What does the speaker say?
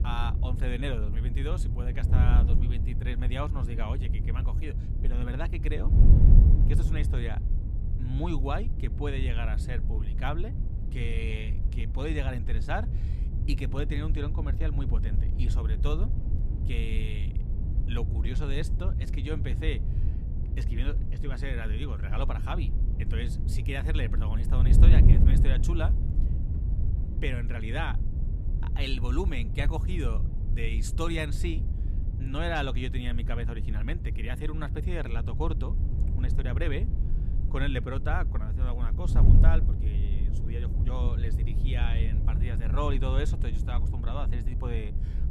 a 11 de enero de 2022 y puede que hasta 2023 mediados nos diga oye, que me han cogido. Pero de verdad que creo que esto es una historia muy guay, que puede llegar a ser publicable, que, que puede llegar a interesar y que puede tener un tirón comercial muy potente. Y sobre todo que lo curioso de esto es que yo empecé escribiendo esto iba a ser era, te digo el regalo para Javi entonces si quería hacerle el protagonista de una historia quería hacer una historia chula pero en realidad el volumen que ha cogido de historia en sí no era lo que yo tenía en mi cabeza originalmente quería hacer una especie de relato corto una historia breve con el de Prota con de alguna cosa algún tal porque en su día yo, yo les dirigía en partidas de rol y todo eso entonces yo estaba acostumbrado a hacer este tipo de